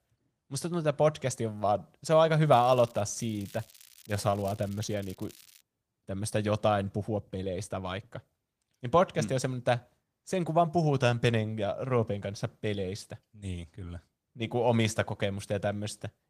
Musta tuntuu, että podcast on vaan, se on aika hyvä aloittaa siitä, jos haluaa tämmöisiä, niin kuin, tämmöistä jotain puhua peleistä vaikka. Niin podcast mm. on semmoinen, että sen kun vaan puhutaan Penen ja Roopen kanssa peleistä. Niin, kyllä. Niin kuin omista kokemusta ja tämmöistä.